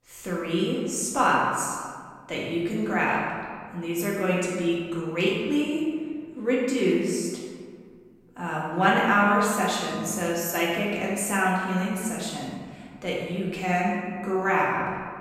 three spots that you can grab. And these are going to be greatly reduced uh, one-hour session, so psychic and sound healing session that you can grab.